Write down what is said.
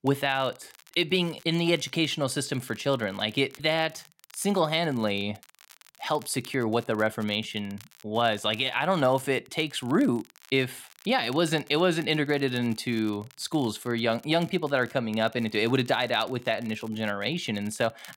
without it being in the educational system for children, like it, that single-handedly, Help secure what the Reformation was like. I don't know if it takes root. If yeah, it wasn't it wasn't integrated into schools for young young people that are coming up into it would have died out with that initial generation. And so